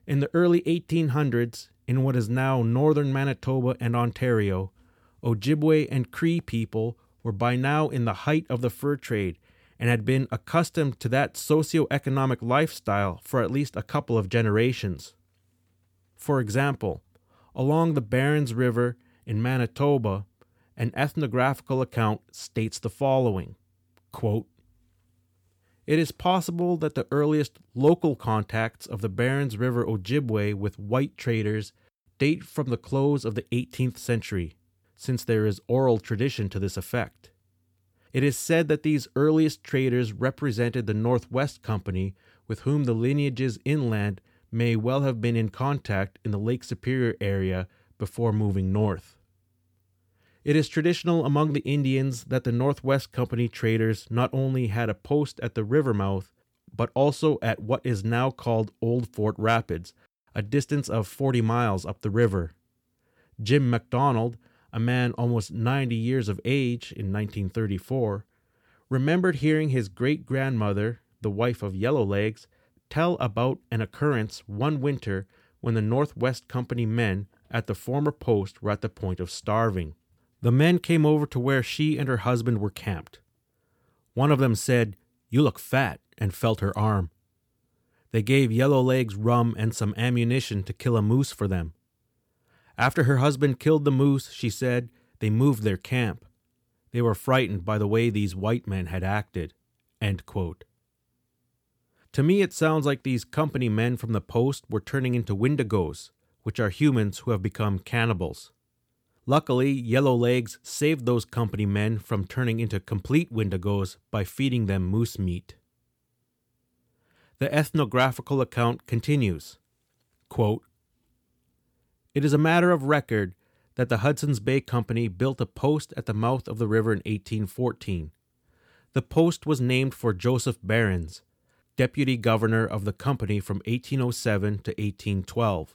in the early 1800s, in what is now northern Manitoba and Ontario, Ojibwe and Cree people were by now in the height of the fur trade and had been accustomed to that socioeconomic lifestyle for at least a couple of generations. For example, along the Barrens River in Manitoba, an ethnographical account states the following. Quote, it is possible that the earliest local contacts of the Barrens River Ojibwe with white traders date from the close of the 18th century, since there is oral tradition to this effect. It is said that these earliest traders represented the Northwest Company, with whom the lineages inland may well have been in contact in the Lake Superior area before moving north. It is traditional among the Indians that the Northwest Company traders not only had a post at the river mouth, but also at what is now called Old Fort Rapids, a distance of 40 miles up the river. Jim MacDonald, a man almost 90 years of age in 1934, remembered hearing his great grandmother, the wife of Yellowlegs, tell about an occurrence one winter when the Northwest Company men at the former post were at the point of starving. The men came over to where she and her husband were camped. One of them said You look fat and felt her arm. They gave yellow legs rum and some ammunition to kill a moose for them. After her husband killed the moose, she said they moved their camp. They were frightened by the way these white men had acted. End quote. To me it sounds like these company men from the post were turning into windigos, which are humans who have become cannibals. Luckily yellow legs saved those company men from turning into complete windigos by feeding them moose meat. The ethnographical account continues. Quote, "It is a matter of record that the Hudson's Bay Company built a post at the mouth of the river in 1814. The post was named for Joseph Behrens, deputy governor of the company from 1807 to 1812,